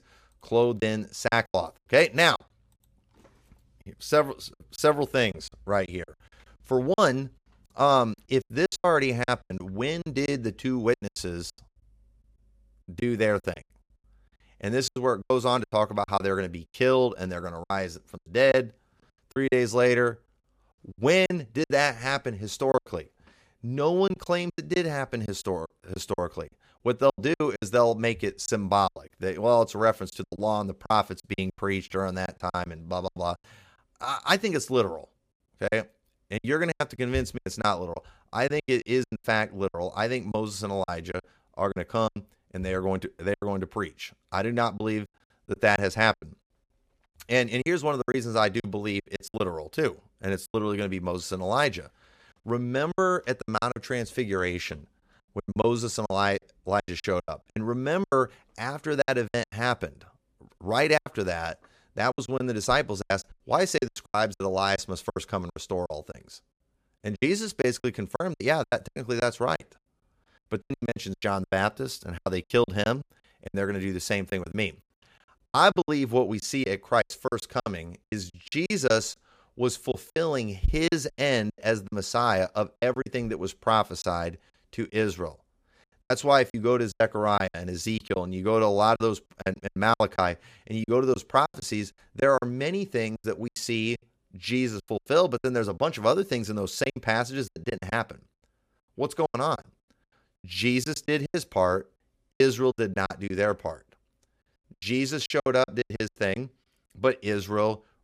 clothed in sackcloth okay now several several things right here for one um if this already happened when did the two witnesses do their thing and this is where it goes on to talk about how they're going to be killed and they're going to rise from the dead three days later when did that happen historically no one claims it did happen historic, historically what they'll do is they'll make it symbolic they, well it's a reference to the law and the prophets being preached during that time and blah blah blah i think it's literal okay and you're gonna have to convince me it's not literal i think it is in fact literal i think moses and elijah are gonna come and they are gonna they are gonna preach i do not believe that that has happened and, and here's one of the reasons i do believe it's literal too and it's literally gonna be moses and elijah remember at the mount of transfiguration when moses and elijah showed up and remember after that event happened right after that that was when the disciples asked why say the scribes that elias must first come and restore all things and jesus basically confirmed that yeah that technically that's right but then he mentions john the baptist and how they killed him and they're going to do the same thing with me i believe what we see at christ's first coming is jesus was fulfilling his end as the messiah of everything that was prophesied to israel that's why if you go to zechariah and ezekiel and you go to a lot of those and, and malachi and you go to those prophecies there are many things that we see jesus fulfill but then there's a bunch of other things in those same passages that didn't happen what's going on jesus did his part israel did not do their part jesus showed up did his thing but israel